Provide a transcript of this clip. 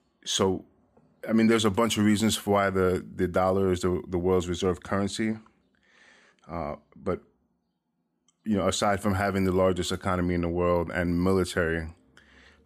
so i mean there's a bunch of reasons for why the the dollar is the, the world's reserve currency uh but you know aside from having the largest economy in the world and military